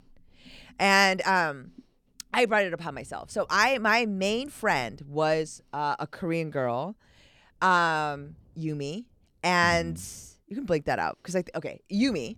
and um, I brought it upon myself. So I, my main friend was uh, a Korean girl, um, Yumi, and you can blink that out because I th- okay, Yumi,